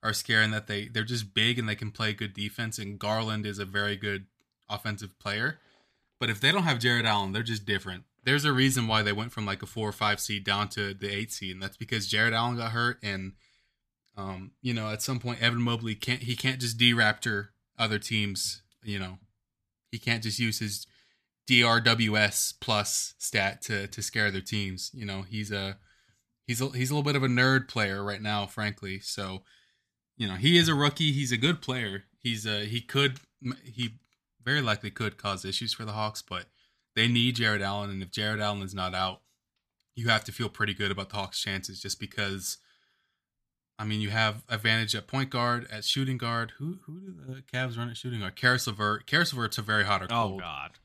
are scary in that they, they're just big and they can play good defense. And Garland is a very good offensive player. But if they don't have Jared Allen, they're just different. There's a reason why they went from like a four or five seed down to the eight seed, and that's because Jared Allen got hurt, and um, you know, at some point Evan Mobley can't he can't just Raptor other teams, you know, he can't just use his drws plus stat to to scare other teams, you know, he's a he's a he's a little bit of a nerd player right now, frankly. So, you know, he is a rookie. He's a good player. He's uh he could he very likely could cause issues for the Hawks, but. They need Jared Allen, and if Jared Allen is not out, you have to feel pretty good about the Hawks' chances just because, I mean, you have advantage at point guard, at shooting guard. Who who do the Cavs run at shooting guard? Karis LeVert. a very hot or cold. Oh, God.